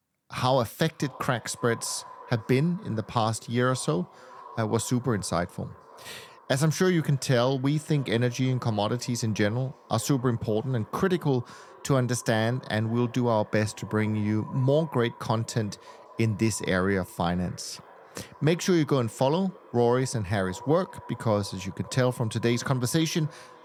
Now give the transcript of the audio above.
how affected crack spreads have been in the past year or so uh, was super insightful. As I'm sure you can tell, we think energy and commodities in general are super important and critical to understand, and we'll do our best to bring you more great content in this area of finance. Make sure you go and follow Rory's and Harry's work because as you can tell from today's conversation